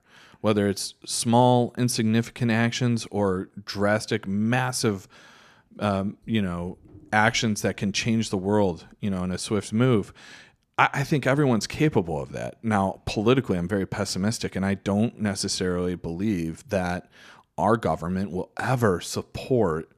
Whether it's small, insignificant actions or drastic, massive, um, you know, actions that can change the world, you know, in a swift move. I-, I think everyone's capable of that. Now, politically, I'm very pessimistic and I don't necessarily believe that our government will ever support